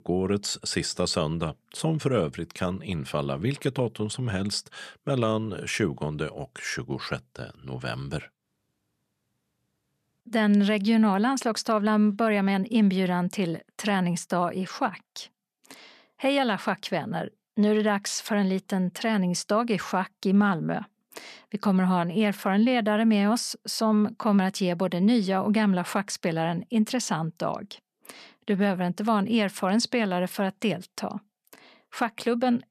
sista söndag, som för övrigt kan infalla vilket datum som helst mellan 20 och 26 november. Den regionala anslagstavlan börjar med en inbjudan till träningsdag i schack. Hej alla schackvänner! Nu är det dags för en liten träningsdag i schack i Malmö. Vi kommer att ha en erfaren ledare med oss som kommer att ge både nya och gamla schackspelare en intressant dag. Du behöver inte vara en erfaren spelare för att delta. Schackklubben